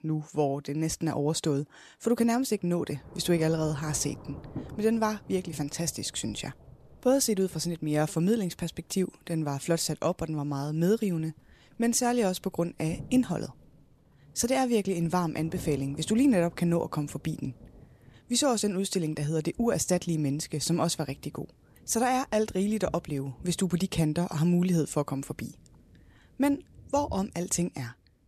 nu, hvor det næsten er overstået. For du kan nærmest ikke nå det, hvis du ikke allerede har set den. Men den var virkelig fantastisk, synes jeg. Både set ud fra sådan et mere formidlingsperspektiv. Den var flot sat op, og den var meget medrivende. Men særlig også på grund af indholdet. Så det er virkelig en varm anbefaling, hvis du lige netop kan nå at komme forbi den. Vi så også en udstilling, der hedder Det Uerstatlige Menneske, som også var rigtig god. Så der er alt rigeligt at opleve, hvis du er på de kanter og har mulighed for at komme forbi. Men, hvorom alting er,